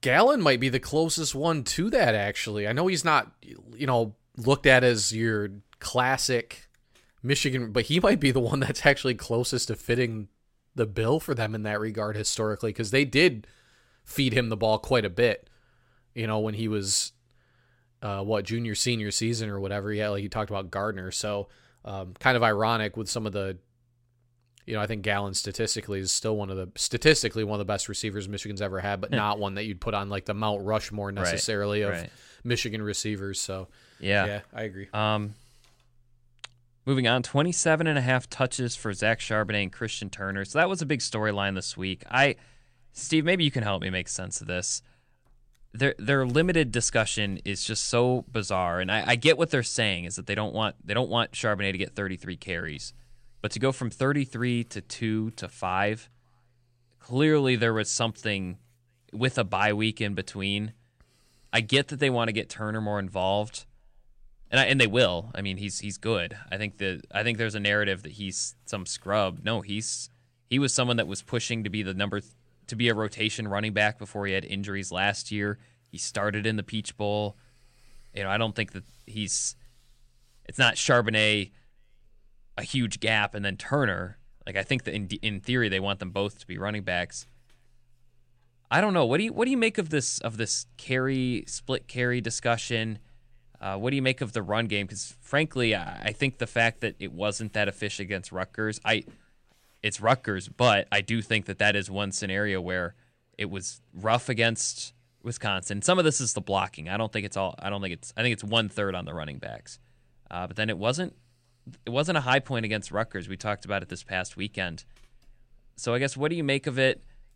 Gallon might be the closest one to that, actually. I know he's not, you know, looked at as your classic Michigan, but he might be the one that's actually closest to fitting the bill for them in that regard historically because they did feed him the ball quite a bit, you know, when he was, uh, what, junior, senior season or whatever. Yeah, like you talked about Gardner. So, um, kind of ironic with some of the you know i think Gallon statistically is still one of the statistically one of the best receivers michigan's ever had but not one that you'd put on like the mount rushmore necessarily right, right. of michigan receivers so yeah yeah i agree um, moving on 27 and a half touches for zach charbonnet and christian turner so that was a big storyline this week i steve maybe you can help me make sense of this their their limited discussion is just so bizarre, and I, I get what they're saying is that they don't want they don't want Charbonnet to get 33 carries, but to go from 33 to two to five, clearly there was something with a bye week in between. I get that they want to get Turner more involved, and I and they will. I mean he's he's good. I think the I think there's a narrative that he's some scrub. No, he's he was someone that was pushing to be the number. Th- to be a rotation running back before he had injuries last year, he started in the Peach Bowl. You know, I don't think that he's. It's not Charbonnet, a huge gap, and then Turner. Like I think that in, D, in theory they want them both to be running backs. I don't know. What do you what do you make of this of this carry split carry discussion? Uh, what do you make of the run game? Because frankly, I, I think the fact that it wasn't that efficient against Rutgers, I. It's Rutgers, but I do think that that is one scenario where it was rough against Wisconsin. Some of this is the blocking. I don't think it's all, I don't think it's, I think it's one third on the running backs. Uh, but then it wasn't, it wasn't a high point against Rutgers. We talked about it this past weekend. So I guess what do you make of it?